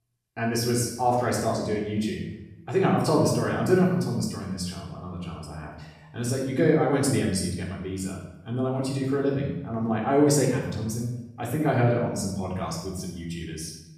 and this was after I started doing YouTube. I think I- I've told this story. I don't know if I've told this story on this channel, but on other channels I have. And it's like, you go, I went to the embassy to get my visa, and then I like, want to do, do for a living. And I'm like, I always say advertising. I think I heard it on some podcast with some YouTubers.